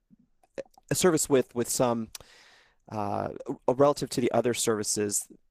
a service with with some. Uh, relative to the other services